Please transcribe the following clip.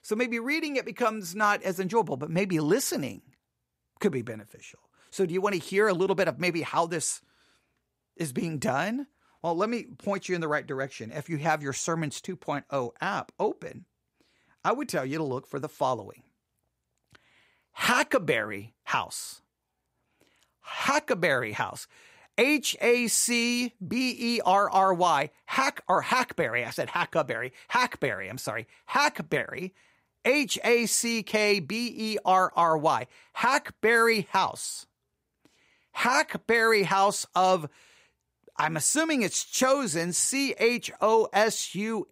So maybe reading it becomes not as enjoyable, but maybe listening could be beneficial. So do you want to hear a little bit of maybe how this is being done? Well, let me point you in the right direction. If you have your Sermons 2.0 app open, I would tell you to look for the following Hackerberry House. Hackberry House. H A C B E R R Y. Hack or Hackberry. I said Hackberry. Hackberry. I'm sorry. Hackberry. H A C K B E R R Y. Hackberry House. Hackberry House of, I'm assuming it's chosen C H O S U